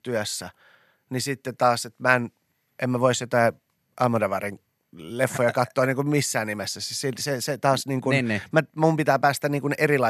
työssä, niin sitten taas, että mä en, en mä vois jotain Amodavarin leffoja katsoa niin kuin missään nimessä. Siis se, se, se taas, niin kuin, mä, mun pitää päästä niin kuin